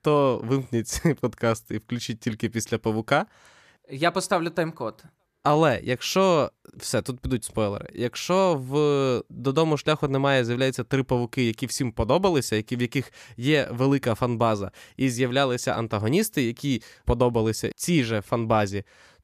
то вимкніть цей подкаст і включіть тільки після павука. Я поставлю тайм-код. Але якщо все тут підуть спойлери, якщо в додому шляху немає, з'являються три павуки, які всім подобалися, в яких є велика фанбаза, і з'являлися антагоністи, які подобалися цій же фанбазі,